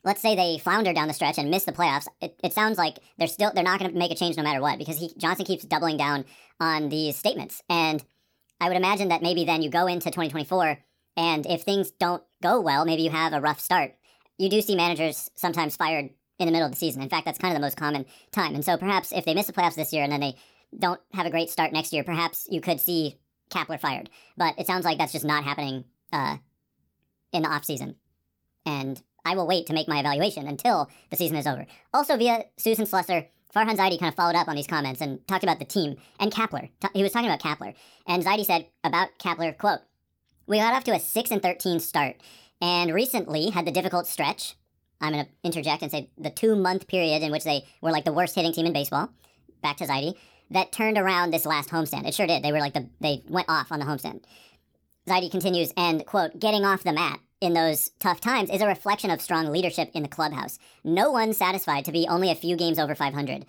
Let's say they flounder down the stretch and miss the playoffs. It it sounds like they're still they're not gonna make a change no matter what, because he Johnson keeps doubling down on these statements. And I would imagine that maybe then you go into twenty twenty four and if things don't go well, maybe you have a rough start. You do see managers sometimes fired in the middle of the season. In fact, that's kind of the most common time. And so, perhaps if they miss the playoffs this year and then they don't have a great start next year, perhaps you could see Kapler fired. But it sounds like that's just not happening uh in the off season. And I will wait to make my evaluation until the season is over. Also, via Susan Slusser, Farhan Zaidi kind of followed up on these comments and talked about the team. And Kapler, he was talking about Kapler, and Zaidi said about Kapler, "quote We got off to a six thirteen start, and recently had the difficult stretch. I'm going to interject and say the two month period in which they were like the worst hitting team in baseball. Back to Zaidi, that turned around this last homestand. It sure did. They were like the they went off on the homestand." continues and quote getting off the mat in those tough times is a reflection of strong leadership in the clubhouse no one's satisfied to be only a few games over 500